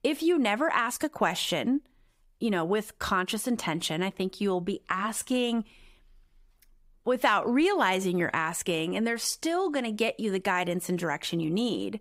If you never ask a question, you know, with conscious intention, I think you'll be asking. Without realizing you're asking and they're still going to get you the guidance and direction you need.